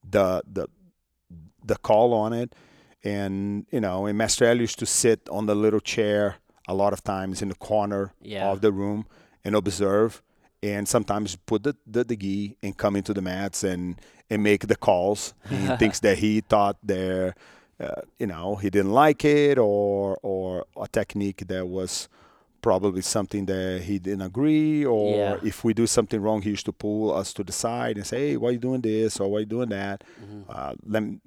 the the, the call on it and you know and master used to sit on the little chair a lot of times in the corner yeah. of the room and observe and sometimes put the, the, the gi and come into the mats and, and make the calls things that he thought there uh, you know he didn't like it or or a technique that was probably something that he didn't agree or yeah. if we do something wrong he used to pull us to the side and say hey why are you doing this or why are you doing that mm-hmm. uh, let,